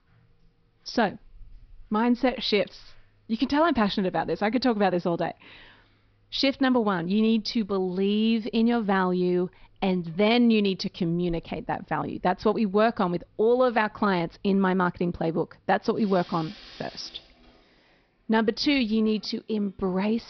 So, mindset shifts. You can tell I'm passionate about this. I could talk about this all day. Shift number one, you need to believe in your value and then you need to communicate that value. That's what we work on with all of our clients in my marketing playbook. That's what we work on first. Number two, you need to